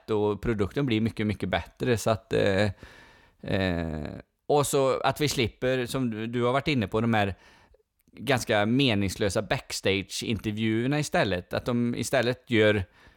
och produkten blir mycket, mycket bättre. Så att, eh, eh, och så att vi slipper, som du, du har varit inne på, de här ganska meningslösa backstage-intervjuerna istället, att de istället gör